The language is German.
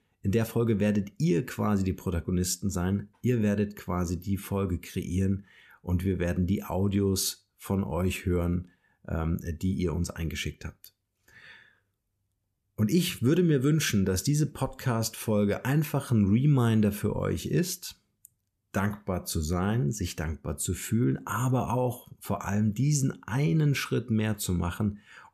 in der Folge werdet ihr quasi die Protagonisten sein. Ihr werdet quasi die Folge kreieren und wir werden die Audios von euch hören, die ihr uns eingeschickt habt. Und ich würde mir wünschen, dass diese Podcast-Folge einfach ein Reminder für euch ist. Dankbar zu sein, sich dankbar zu fühlen, aber auch vor allem diesen einen Schritt mehr zu machen